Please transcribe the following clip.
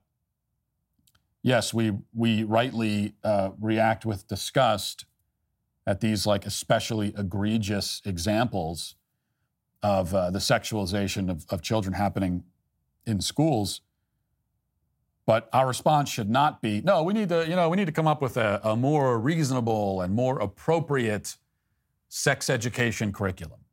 yes we we rightly uh, react with disgust at these like especially egregious examples of uh, the sexualization of, of children happening in schools but our response should not be no we need to you know we need to come up with a, a more reasonable and more appropriate sex education curriculum